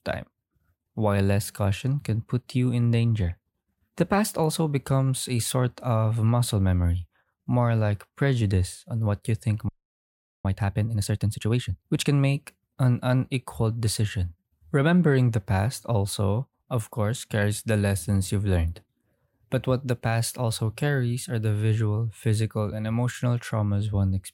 time while less caution can put you in danger the past also becomes a sort of muscle memory more like prejudice on what you think might happen in a certain situation which can make an unequal decision remembering the past also of course, carries the lessons you've learned. But what the past also carries are the visual, physical, and emotional traumas one